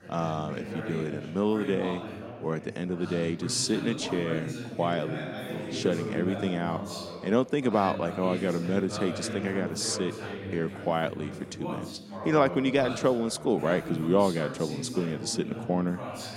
uh, if you do it in the middle of the day, or at the end of the day. Just sit in a chair quietly, shutting everything out. And don't think about, like, oh, I got to meditate. Just think I got to sit here quietly for two minutes. You know, like when you got in trouble in school, right? Because we all got in trouble in school and you had to sit in the corner